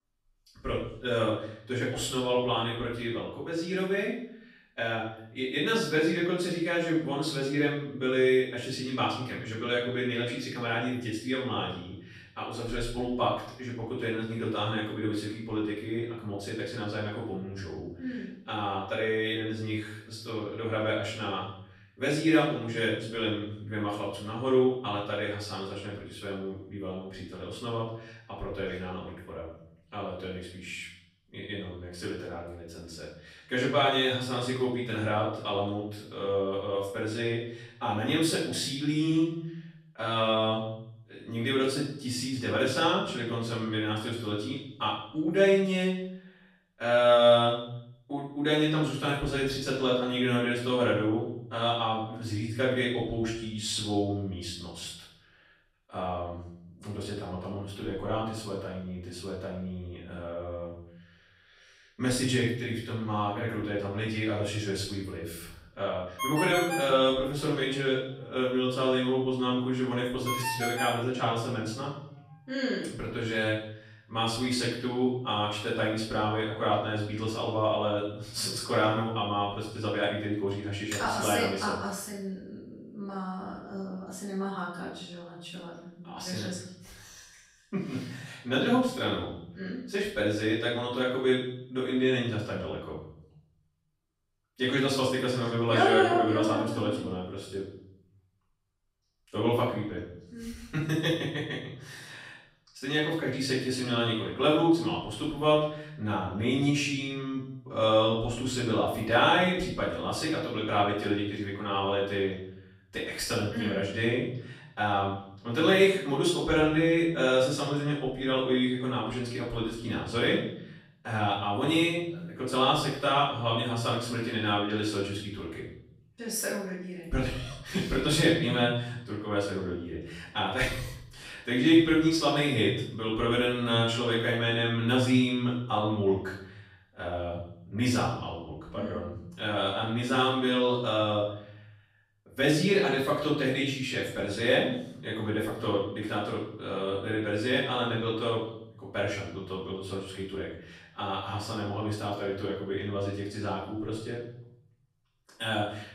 pro uh, to, že osnoval plány proti velkovezírovi uh, Jedna z verzí dokonce říká, že on s Vezírem byli až s jedním básníkem, že byli nejlepší tři kamarádi v dětství a v mládí a uzavřeli spolu pakt, že pokud to jeden z nich dotáhne do vysoké politiky a k moci, tak si navzájem jako pomůžou. Hmm. A tady jeden z nich z to dohrabe až na Vezíra, pomůže s bylem dvěma chlapcům nahoru, ale tady hasána začne proti svému bývalému příteli osnovat a proto je vyhnáno od dvora. Ale to je nejspíš Jenom jaksi literární licence. Každopádně Hasana si koupí ten hrad Alamut uh, uh, v Perzi a na něm se usídlí uh, někdy v roce 1090, čili koncem 11. století, a údajně uh, údajně tam zůstane v podstatě 30 let a nikdy nejde z toho hradu uh, a zřídka kdy opouští svou místnost. Uh, prostě tam a tam on studuje Korán, ty svoje tajné message, který v tom má, rekrutuje tam lidi a rozšiřuje svůj vliv. Uh, mimochodem, uh, profesor Major uh, měl docela zajímavou poznámku, že on je v podstatě středověká verze Charlesa Mansona, hmm. protože má svoji sektu a čte tajné zprávy, akorát ne z Beatles Alba, ale z, z Koránu a má prostě zabijáky, který kouří hašiš a, a posílá asi, je na mise. A asi, má, uh, asi nemá hákat, že jo, na čele asi ne. Na druhou stranu, hmm? jsi v Perzi, tak ono to jakoby do Indie není zas tak daleko. Jakože ta svastika se neobjevila, jo, že jo, jako jo, by ve 20. století ona je prostě. To bylo fakt krípy. Hmm. Stejně jako v každý sektě si měla několik levlů, k si měla postupovat. Na nejnižším postu si byla Fidai, případně Lasik, a to byly právě ti lidi, kteří vykonávali ty, ty excelentní hmm. vraždy. A tenhle jejich modus operandi se samozřejmě opíral o jejich jako náboženský a politický názory. A oni, jako celá sekta a hlavně Hasan k smrti, nenáviděli selčidské Turky. Protože do díry. Protože, protože, jak víme, Turkové se do díry. A tak, takže jejich první slavný hit byl proveden na člověka jménem Nazim Almulk. mulk uh, Nizam Al-Mulk, pardon. Hmm. Uh, a Nizam byl. Uh, vezír a de facto tehdejší šéf Perzie, jako by de facto diktátor uh, tedy Perzie, ale nebyl to jako Peršan, byl to, byl to Turek. A, a Hasa Hasan nemohl vystát tady tu jakoby invazi těch cizáků prostě. Uh,